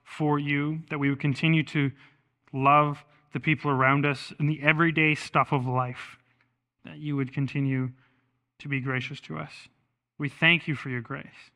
for you, that we would continue to love the people around us and the everyday stuff of life, that you would continue to be gracious to us. We thank you for your grace.